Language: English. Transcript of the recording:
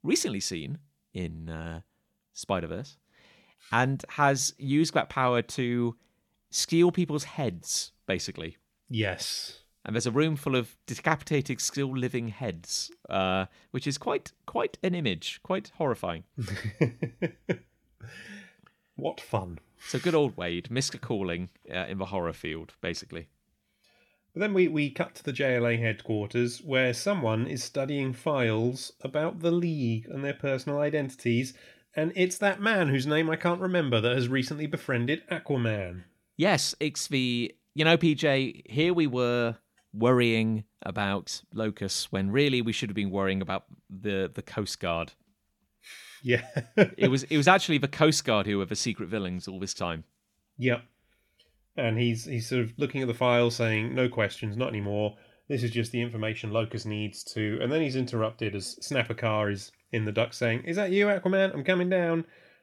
recently seen in uh, Spider Verse, and has used that power to steal people's heads, basically. Yes. And there's a room full of decapitated, still living heads, uh, which is quite quite an image, quite horrifying. what fun. So, good old Wade, Mr. Calling uh, in the horror field, basically. But then we, we cut to the JLA headquarters where someone is studying files about the League and their personal identities. And it's that man whose name I can't remember that has recently befriended Aquaman. Yes, it's the. You know, PJ, here we were. Worrying about Locus when really we should have been worrying about the, the Coast Guard. Yeah, it was it was actually the Coast Guard who were the secret villains all this time. Yeah, and he's he's sort of looking at the file, saying no questions, not anymore. This is just the information Locus needs to. And then he's interrupted as Snapper Car is in the duck saying, "Is that you, Aquaman? I'm coming down."